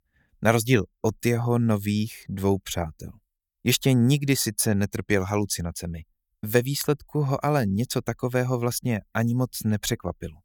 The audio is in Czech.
na rozdíl od jeho nových dvou přátel. Ještě nikdy sice netrpěl halucinacemi. Ve výsledku ho ale něco takového vlastně ani moc nepřekvapilo.